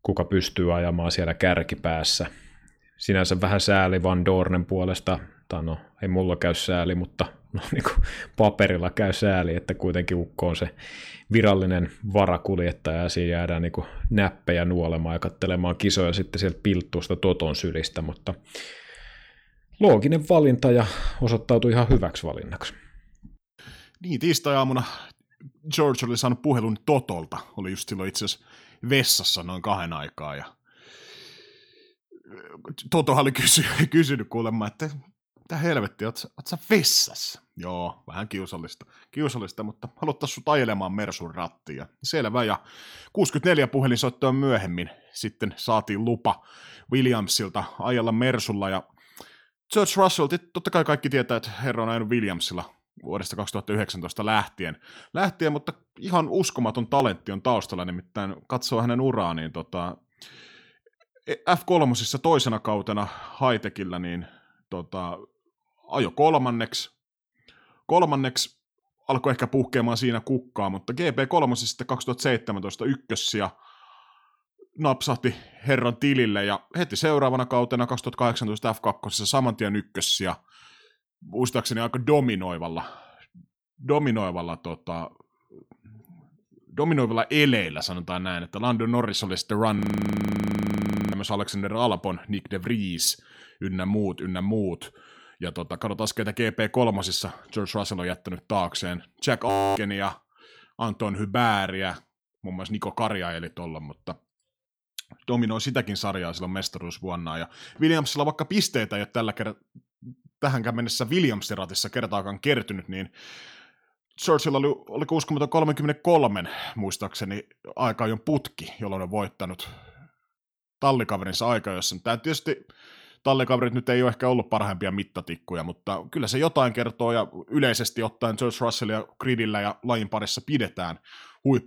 kuka pystyy ajamaan siellä kärkipäässä sinänsä vähän sääli Van Doornen puolesta, tai no ei mulla käy sääli, mutta no, niin paperilla käy sääli, että kuitenkin Ukko on se virallinen varakuljettaja ja siinä jäädään niin näppejä nuolemaan ja katselemaan kisoja sitten sieltä pilttuusta Toton mutta looginen valinta ja osoittautui ihan hyväksi valinnaksi. Niin, tiistai-aamuna George oli saanut puhelun Totolta, oli just silloin itse asiassa vessassa noin kahden aikaa ja Toto oli kysy, kysynyt kuulemma, että mitä helvettiä, oot, oot vessassa? Joo, vähän kiusallista, kiusallista mutta haluttaisiin sut tailemaan Mersun rattia. Selvä, ja 64 puhelinsoittoa myöhemmin sitten saatiin lupa Williamsilta ajella Mersulla, ja George Russell, totta kai kaikki tietää, että herra on Williamsilla vuodesta 2019 lähtien. lähtien, mutta ihan uskomaton talentti on taustalla, nimittäin katsoo hänen uraa, niin tota... F3 toisena kautena Haitekillä niin, tota, ajo kolmanneksi. Kolmanneksi alkoi ehkä puhkeamaan siinä kukkaa, mutta GP3 sitten 2017 ykkössiä napsahti herran tilille ja heti seuraavana kautena 2018 F2 saman tien ykkössiä. Muistaakseni aika dominoivalla, dominoivalla tota, dominoivilla eleillä, sanotaan näin, että Lando Norris oli sitten runner jäi myös Alexander Alapon Nick De Vries, ynnä muut, ynnä muut. Ja tota, katsotaan, keitä GP3, George Russell on jättänyt taakseen. Jack Aitken ja Anton Hybääriä, muun muassa Niko Karja eli tuolla, mutta dominoi sitäkin sarjaa silloin mestaruusvuonna Ja Williamsilla vaikka pisteitä ei ole tällä kertaa, tähänkään mennessä Williamsin ratissa kertaakaan kertynyt, niin Churchill oli, oli 60-33 muistaakseni aika on putki, jolloin on voittanut tallikaverinsa aika Tämä tietysti tallikaverit nyt ei ole ehkä ollut parhaimpia mittatikkuja, mutta kyllä se jotain kertoo ja yleisesti ottaen George ja gridillä ja lajin parissa pidetään